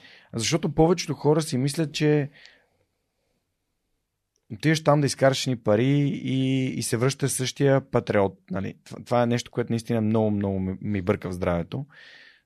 Защото повечето хора си мислят, че тияш там да изкараш ни пари и, и се връща същия патриот. Нали? Това е нещо, което наистина много много ми, ми бърка в здравето,